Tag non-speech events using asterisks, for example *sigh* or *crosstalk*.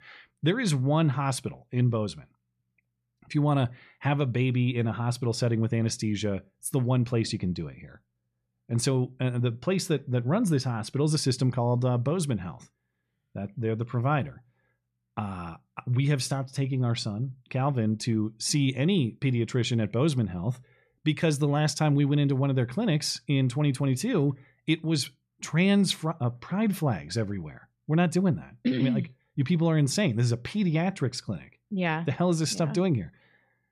there is one hospital in bozeman if you want to have a baby in a hospital setting with anesthesia it's the one place you can do it here and so uh, the place that, that runs this hospital is a system called uh, bozeman health that they're the provider uh, we have stopped taking our son calvin to see any pediatrician at bozeman health because the last time we went into one of their clinics in 2022, it was trans uh, pride flags everywhere. We're not doing that. *clears* I mean, *throat* like you people are insane. This is a pediatrics clinic. Yeah, what the hell is this yeah. stuff doing here?